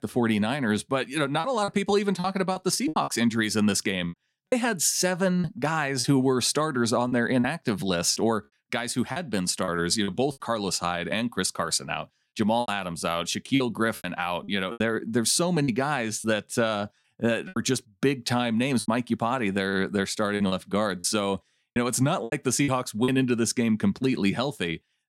the 49ers, but you know, not a lot of people even talking about the Seahawks injuries in this game. They had seven guys who were starters on their inactive list, or Guys who had been starters, you know, both Carlos Hyde and Chris Carson out, Jamal Adams out, Shaquille Griffin out. You know, there there's so many guys that uh, that are just big time names. Mike Potty, they're they're starting left guards. So you know, it's not like the Seahawks went into this game completely healthy.